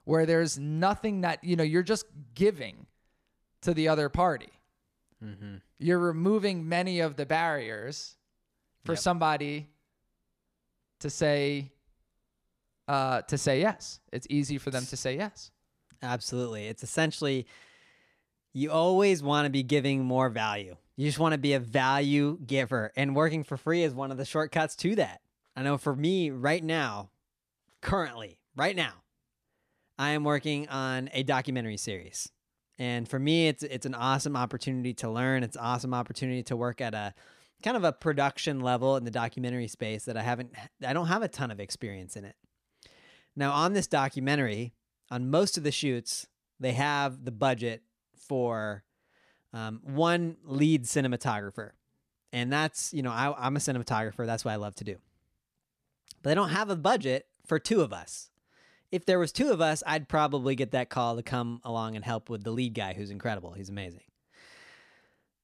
where there's nothing that you know you're just giving to the other party mm-hmm. you're removing many of the barriers for yep. somebody. To say uh, to say yes, it's easy for them to say yes absolutely. It's essentially you always want to be giving more value. you just want to be a value giver and working for free is one of the shortcuts to that. I know for me right now, currently right now, I am working on a documentary series and for me it's it's an awesome opportunity to learn it's awesome opportunity to work at a kind of a production level in the documentary space that i haven't i don't have a ton of experience in it now on this documentary on most of the shoots they have the budget for um, one lead cinematographer and that's you know I, i'm a cinematographer that's what i love to do but they don't have a budget for two of us if there was two of us i'd probably get that call to come along and help with the lead guy who's incredible he's amazing